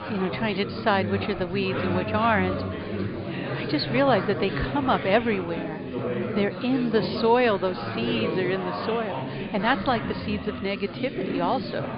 you know trying to decide which are the weeds and which aren't i just realized that they come up everywhere they're in the soil those seeds are in the soil and that's like the seeds of negativity also